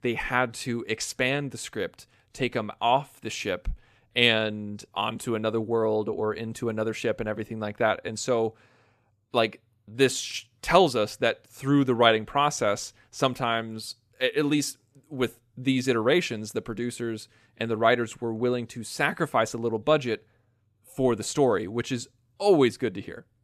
they had to expand the script, take them off the ship and onto another world or into another ship and everything like that. And so, like, this sh- tells us that through the writing process, sometimes. At least with these iterations, the producers and the writers were willing to sacrifice a little budget for the story, which is always good to hear.